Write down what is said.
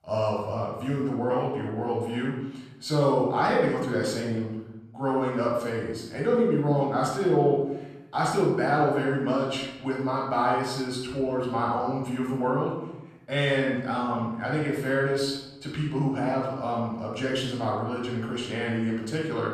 of uh, viewing the world, your worldview. So I had to go through that same growing up phase. And don't get me wrong. I still, I still battle very much with my biases towards my own view of the world. And, um, I think in fairness, to people who have, um, objections about religion and Christianity in particular.